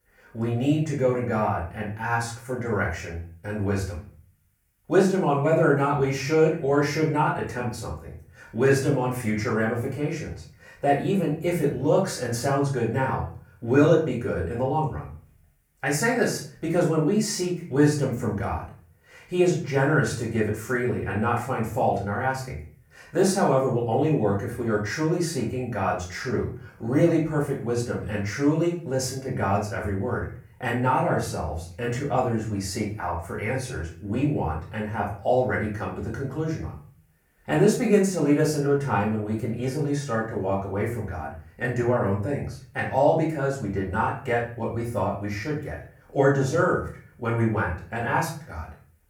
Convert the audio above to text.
we need to go to God and ask for direction and wisdom. Wisdom on whether or not we should or should not attempt something, wisdom on future ramifications, that even if it looks and sounds good now, will it be good in the long run? I say this because when we seek wisdom from God, he is generous to give it freely and not find fault in our asking. This, however, will only work if we are truly seeking God's true, really perfect wisdom and truly listen to God's every word, and not ourselves and to others we seek out for answers we want and have already come to the conclusion on. And this begins to lead us into a time when we can easily start to walk away from God and do our own things, and all because we did not get what we thought we should get or deserved when we went and asked God.